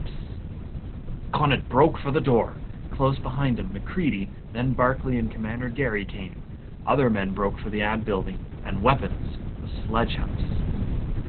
Connett broke for the door. Close behind him, McCready, then Barclay and Commander Gary came. Other men broke for the ad building, and weapons, the sledgehouse